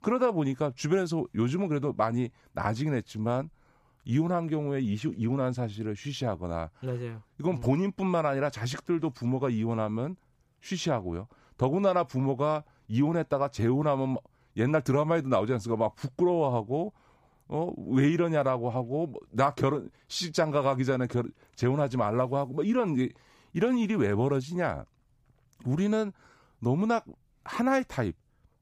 그러다 보니까 주변에서 요즘은 그래도 많이 나아지긴 했지만 이혼한 경우에 이쇼, 이혼한 사실을 쉬시하거나. 이건 본인뿐만 아니라 자식들도 부모가 이혼하면 쉬시하고요. 더군다나 부모가 이혼했다가 재혼하면 막, 옛날 드라마에도 나오지 않습니까? 막 부끄러워하고, 어왜 이러냐라고 하고, 뭐, 나 결혼, 시장 가기 전에 결 재혼하지 말라고 하고, 뭐 이런, 이런 일이 왜 벌어지냐? 우리는 너무나 하나의 타입,